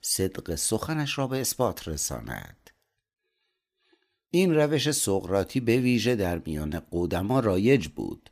صدق سخنش را به اثبات رساند این روش سقراطی به ویژه در میان قدما رایج بود